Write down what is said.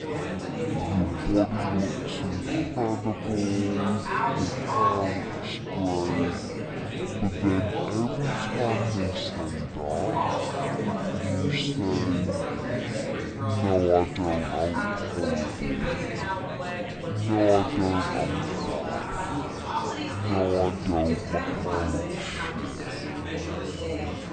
your body looks incredible, your hair looks great. But then every time they say that, you say, No, I don't, I look horrible. No, I don't, I'm fat. No, I don't, my hair looks shit.